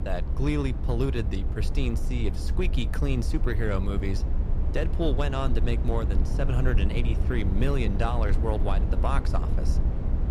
that gleefully polluted the pristine sea of squeaky, clean superhero movies, Deadpool went on to make more than $783 million worldwide at the box office.